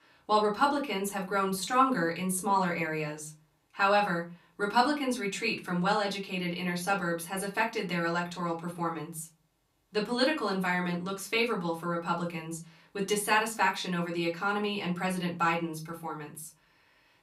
while Republicans have grown stronger in smaller areas. However, Republicans' retreat from well educated inner suburbs has affected their electoral performance. The political environment looks favorable for Republicans, with dissatisfaction over the economy and President Biden's performance.